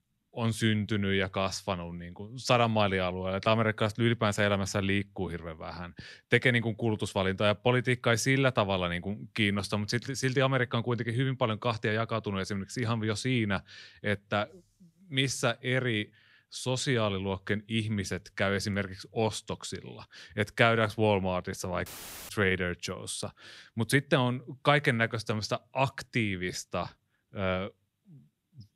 on syntynyt ja kasvanut niin kuin sadan mailin alueella. amerikkalaiset ylipäänsä elämässä liikkuu hirveän vähän, tekee niin kulutusvalintoja ja politiikka ei sillä tavalla niin kuin, kiinnosta, mutta silti, silti, Amerikka on kuitenkin hyvin paljon kahtia jakautunut esimerkiksi ihan jo siinä, että missä eri sosiaaliluokken ihmiset käy esimerkiksi ostoksilla, että käydäänkö Walmartissa vai Trader Joe'ssa. Mutta sitten on kaiken näköistä tämmöistä aktiivista ö,